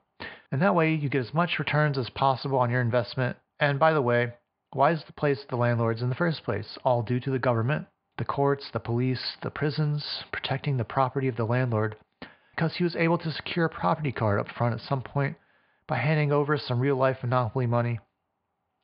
And that way you get as much returns as possible on your investment. And by the way, why is the place the landlords in the first place all due to the government? The courts, the police, the prisons, protecting the property of the landlord, because he was able to secure a property card up front at some point by handing over some real life monopoly money.